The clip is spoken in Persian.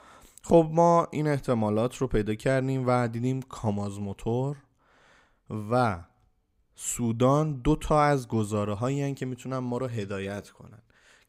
خب ما این احتمالات رو پیدا کردیم و دیدیم کاماز موتور و سودان دو تا از گزاره هایی که میتونن ما رو هدایت کنن